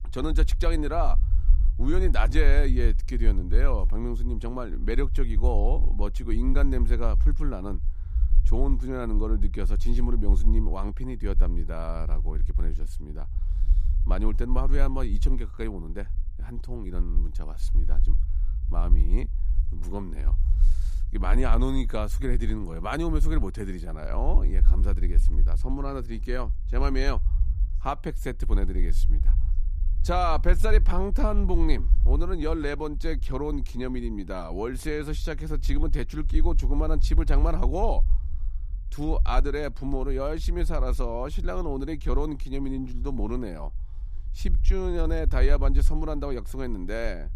저는 저 직장인이라 우연히 낮에 얘 예, 듣게 되었는데요. 박명수 님 정말 매력적이고 멋지고 인간 냄새가 풀풀 나는 좋은 분이라는 거를 느껴서 진심으로 명수 님 왕팬이 되었답니다라고 이렇게 보내 주셨습니다. 많이 올 때는 뭐 하루에한뭐 2000개 가까이 오는데 한통 이런 문자 왔습니다좀 마음이 무겁네요. 많이 안 오니까 소개를 해드리는 거예요. 많이 오면 소개를 못 해드리잖아요. 예, 감사드리겠습니다. 선물 하나 드릴게요. 제 마음이에요. 핫팩 세트 보내드리겠습니다. 자, 뱃살이 방탄복님. 오늘은 14번째 결혼기념일입니다. 월세에서 시작해서 지금은 대출 끼고 조그마한 집을 장만하고 두 아들의 부모로 열심히 살아서 신랑은 오늘의 결혼기념일인 줄도 모르네요. 10주년에 다이아반지 선물한다고 약속했는데